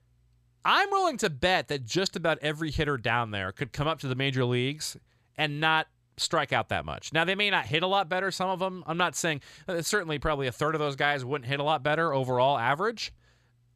I'm willing to bet that just about every hitter down there could come up to the major leagues and not strike out that much. Now, they may not hit a lot better, some of them. I'm not saying uh, certainly probably a third of those guys wouldn't hit a lot better overall average.